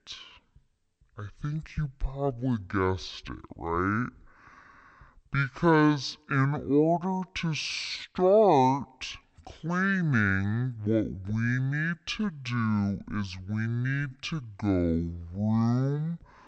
I think you probably guessed it, right? Because in order to start cleaning, what we need to do is we need to go room